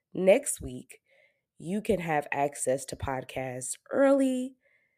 next week, you can have access to podcasts early.